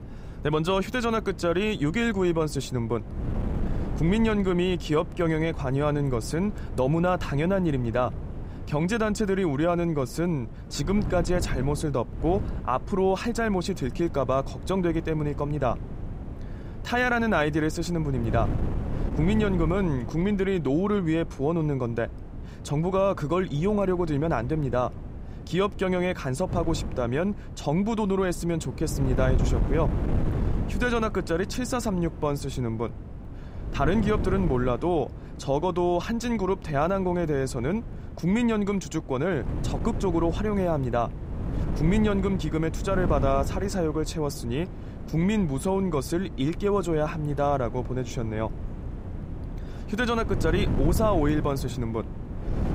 네, 먼저 휴대전화 끝자리 6.192번 쓰시는 분. 국민연금이 기업 경영에 관여하는 것은 너무나 당연한 일입니다. 경제단체들이 우려하는 것은 지금까지의 잘못을 덮고 앞으로 할 잘못이 들킬까봐 걱정되기 때문일 겁니다. 타야라는 아이디를 쓰시는 분입니다. 국민연금은 국민들이 노후를 위해 부어놓는 건데, 정부가 그걸 이용하려고 들면 안 됩니다. 기업 경영에 간섭하고 싶다면 정부 돈으로 했으면 좋겠습니다. 해주셨고요. 휴대전화 끝자리 7436번 쓰시는 분. 다른 기업들은 몰라도 적어도 한진그룹 대한항공에 대해서는 국민연금주주권을 적극적으로 활용해야 합니다. 국민연금 기금의 투자를 받아 사리사욕을 채웠으니 국민 무서운 것을 일깨워줘야 합니다라고 보내주셨네요. 휴대전화 끝자리 5451번 쓰시는 분.